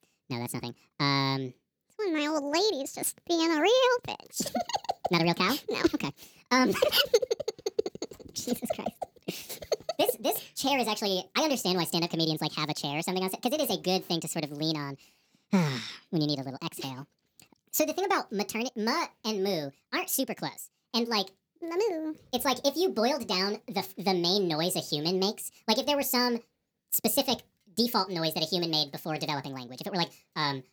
No, that's nothing. Um, it's one of my old ladies just being a real bitch. not a real cow. No. Okay. Um... Jesus Christ! this this chair is actually. I understand why stand-up comedians like have a chair or something on set because it is a good thing to sort of lean on uh, when you need a little exhale. so the thing about maternity, Ma and Moo aren't super close, and like Ma Moo, it's like if you boiled down the the main noise a human makes, like if there were some specific Default noise that a human made before developing language. If it were like, um,